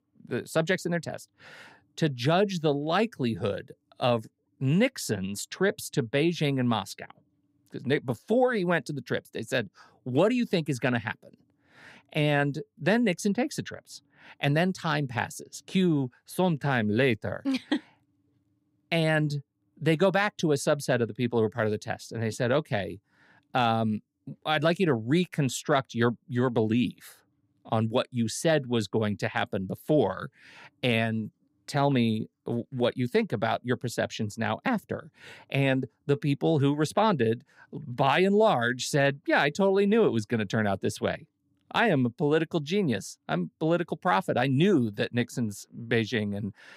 the subjects in their test to judge the likelihood of nixon's trips to beijing and moscow because before he went to the trips they said what do you think is going to happen and then Nixon takes the trips, and then time passes. Q, sometime later. and they go back to a subset of the people who were part of the test, and they said, OK, um, I'd like you to reconstruct your your belief on what you said was going to happen before, and tell me what you think about your perceptions now after. And the people who responded, by and large, said, Yeah, I totally knew it was going to turn out this way. I am a political genius. I'm a political prophet. I knew that Nixon's Beijing and,